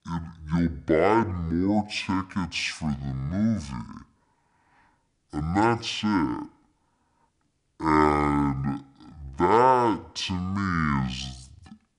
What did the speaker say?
it, you'll buy more tickets for the movie and that's it and that to me is